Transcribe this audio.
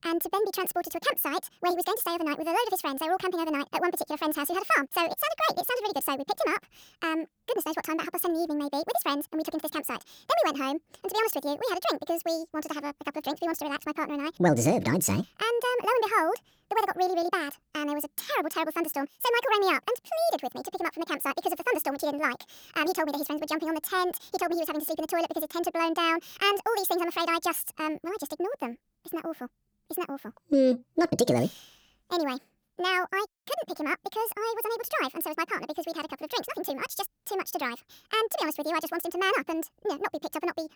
and to then be transported to a campsite where he was going to stay overnight with a load of his friends. They were all camping overnight at one particular friend's house who had a farm. So it sounded great. It sounded really good. So we picked him up, um, goodness knows what time, about half past 10 in the evening maybe, with his friends, and we took him to this campsite. Then we went home. And to be honest with you, we had a drink because we wanted to have a, a couple of drinks. We wanted to relax, my partner and I. Well deserved, I'd say. And um, lo and behold, the weather got really, really bad. And there was a terrible, terrible thunderstorm. So Michael rang me up and pleaded with me to pick him up from the campsite because of the thunderstorm, which he didn't like. Um, he told me that his friends were jumping on the tent. He told me he was having to sleep in the toilet because his tent had blown down. And all these things, I'm afraid I just, um, well, I just ignored them. Isn't that awful? Isn't that awful? Hmm, not particularly. Anyway, now, I couldn't pick him up because I was unable to drive, and so was my partner, because we'd had a couple of drinks. Nothing too much, just too much to drive. And to be honest with you, I just wanted him to man up and you know, not be picked up and not be